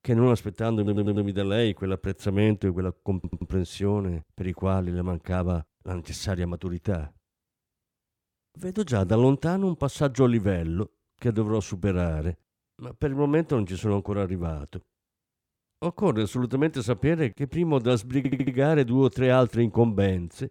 che non aspettandomi da lei quell'apprezzamento e quella comprensione per i quali le mancava la necessaria maturità. Vedo già da lontano un passaggio a livello che dovrò superare, ma per il momento non ci sono ancora arrivato. Occorre assolutamente sapere che prima ho da sbrigare due o tre altre incombenze